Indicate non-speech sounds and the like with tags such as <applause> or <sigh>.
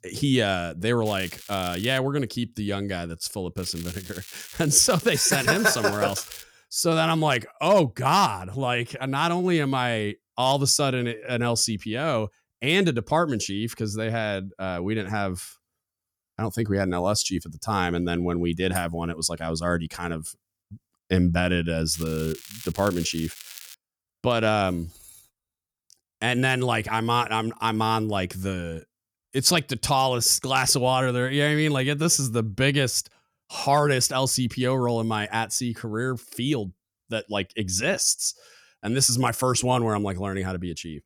he uh, they were like, uh, yeah, we're gonna keep the young guy that's full of piss and vinegar. And so they sent him somewhere else. <laughs> So then I'm like, oh god! Like, not only am I all of a sudden an LCPO and a department chief because they had uh, we didn't have, I don't think we had an LS chief at the time. And then when we did have one, it was like I was already kind of embedded as the department chief. But um, and then like I'm on, I'm I'm on like the, it's like the tallest glass of water there. You know what I mean like it, this is the biggest hardest lcpo role in my at-sea career field that like exists and this is my first one where i'm like learning how to be a chief